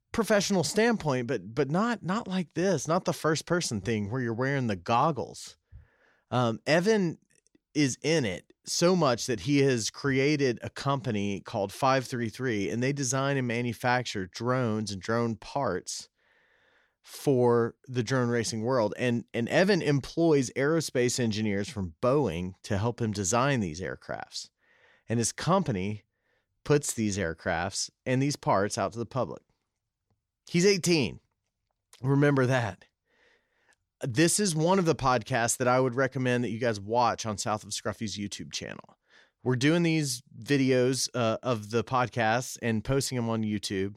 professional standpoint, but, but not, not like this, not the first person thing where you're wearing the goggles. Um, Evan is in it so much that he has created a company called 533, and they design and manufacture drones and drone parts. For the drone racing world, and and Evan employs aerospace engineers from Boeing to help him design these aircrafts. And his company puts these aircrafts and these parts out to the public. He's eighteen. Remember that. This is one of the podcasts that I would recommend that you guys watch on South of Scruffy's YouTube channel. We're doing these videos uh, of the podcasts and posting them on YouTube.